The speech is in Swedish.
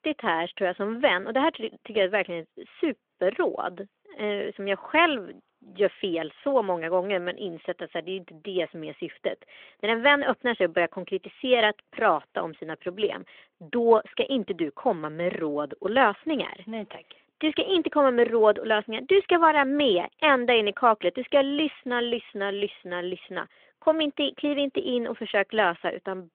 här, tror jag som vän, och det här ty- tycker jag är verkligen är ett superråd som jag själv gör fel så många gånger, men insett att så här, det är ju inte det som är syftet. När en vän öppnar sig och börjar konkretisera att prata om sina problem, då ska inte du komma med råd och lösningar. Nej, tack. Du ska inte komma med råd och lösningar. Du ska vara med ända in i kaklet. Du ska lyssna, lyssna, lyssna, lyssna. Kom inte, kliv inte in och försök lösa, utan